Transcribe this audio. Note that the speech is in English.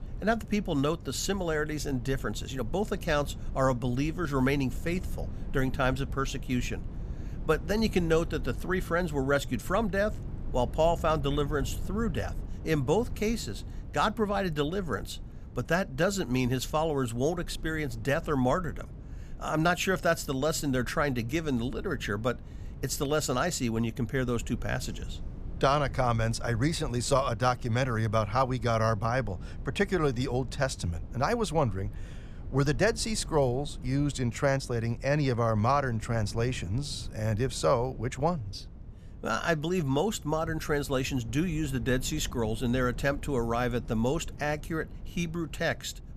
and have the people note the similarities and differences. You know, both accounts are of believers remaining faithful during times of persecution. But then you can note that the three friends were rescued from death while Paul found deliverance through death. In both cases, God provided deliverance, but that doesn't mean his followers won't experience death or martyrdom. I'm not sure if that's the lesson they're trying to give in the literature, but it's the lesson I see when you compare those two passages. Donna comments, I recently saw a documentary about how we got our Bible, particularly the Old Testament. And I was wondering were the Dead Sea Scrolls used in translating any of our modern translations? And if so, which ones? Well, I believe most modern translations do use the Dead Sea Scrolls in their attempt to arrive at the most accurate Hebrew text